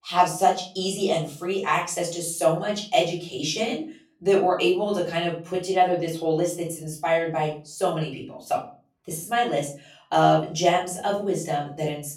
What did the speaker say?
have such easy and free access to so much education that we're able to kind of put together this whole list that's inspired by so many people so this is my list of gems of wisdom that